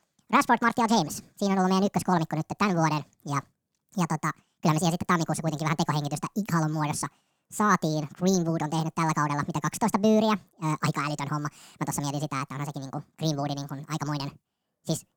Rashford martial James, siinä on ollut meidän ykkös-kolmikko nyt tämän vuoden, ja, ja tota, kyllä me siihen sitten tammikuussa kuitenkin vähän tekohenkitystä Igalon muodossa saatiin. Greenwood on tehnyt tällä kaudella mitä 12 byyriä, äh, aika älytön homma mä tuossa mietin sitä, että onhan sekin niinku Greenwoodin niinku aikamoinen. Siis